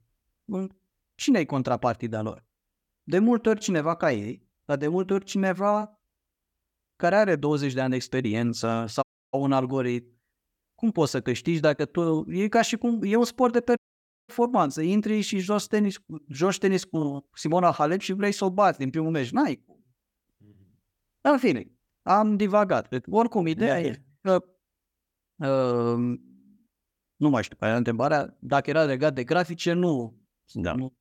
Cine-i contrapartida lor? De multe ori cineva ca ei, dar de multe ori cineva care are 20 de ani de experiență sau un algoritm. Cum poți să câștigi dacă tu... E ca și cum... E un sport de performanță. Intri și joci tenis, tenis cu Simona Halep și vrei să o bați din primul meci. n cum. în fine, am divagat. Bet, oricum, ideea e, e că... E. că uh, nu mai știu, pe aia, dacă era legat de grafice, nu...